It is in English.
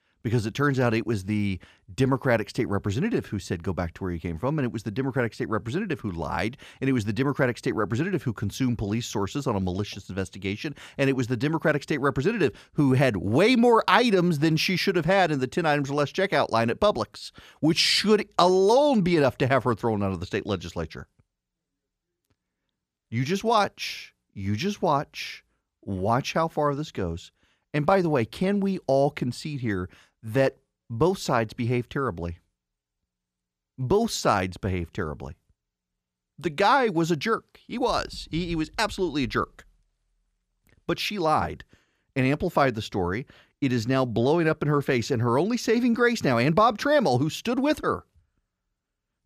Because it turns out it was the Democratic state representative who said, go back to where you came from. And it was the Democratic state representative who lied. And it was the Democratic state representative who consumed police sources on a malicious investigation. And it was the Democratic state representative who had way more items than she should have had in the 10 items or less checkout line at Publix, which should alone be enough to have her thrown out of the state legislature. You just watch. You just watch. Watch how far this goes. And by the way, can we all concede here? That both sides behaved terribly. Both sides behaved terribly. The guy was a jerk. He was. He, he was absolutely a jerk. But she lied and amplified the story. It is now blowing up in her face, and her only saving grace now, and Bob Trammell, who stood with her.